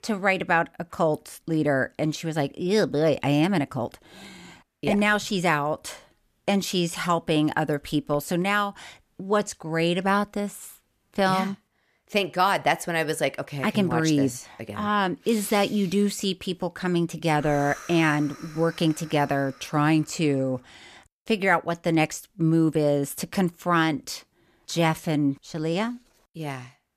to write about a cult leader, and she was like, Ew, boy, "I am in a cult," yeah. and now she's out and she's helping other people. So now, what's great about this film? Yeah. Thank God, that's when I was like, "Okay, I, I can, can watch breathe this again." Um, is that you do see people coming together and working together, trying to? Figure out what the next move is to confront Jeff and Shalia. Yeah,